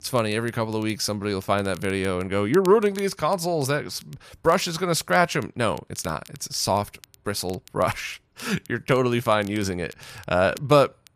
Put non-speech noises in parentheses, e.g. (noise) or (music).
funny, every couple of weeks, somebody will find that video and go, you're ruining these consoles, that brush is going to scratch them. No, it's not. It's a soft bristle brush. (laughs) you're totally fine using it. Uh, but,